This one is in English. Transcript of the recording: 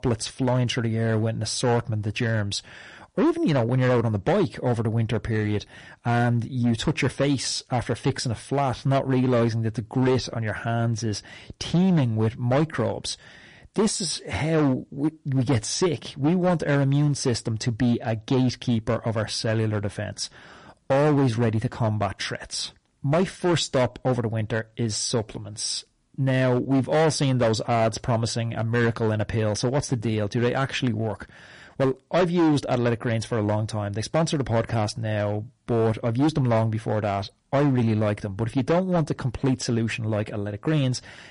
flying through the air with an assortment of germs. Or even, you know, when you're out on the bike over the winter period and you touch your face after fixing a flat, not realizing that the grit on your hands is teeming with microbes. This is how we, we get sick. We want our immune system to be a gatekeeper of our cellular defense, always ready to combat threats. My first stop over the winter is supplements. Now, we've all seen those ads promising a miracle in a pill. So, what's the deal? Do they actually work? Well, I've used Athletic Greens for a long time. They sponsor the podcast now, but I've used them long before that. I really like them. But if you don't want a complete solution like Athletic Greens,